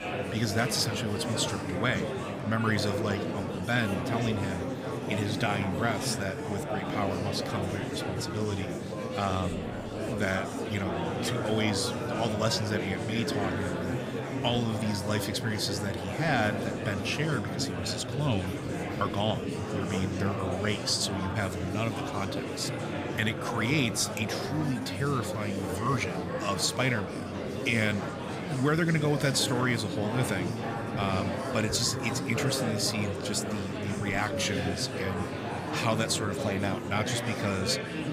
Because that's essentially what's been stripped away. Memories of like Uncle Ben telling him in his dying breaths that with great power must come great responsibility. Um, that, you know, to always all the lessons that Aunt May taught him, that all of these life experiences that he had that Ben shared because he was his clone. Are gone. They're being they're erased. So you have none of the context. And it creates a truly terrifying version of Spider-Man. And where they're going to go with that story is a whole other thing. Um, but it's just it's interesting to see just the the reactions and how that's sort of playing out, not just because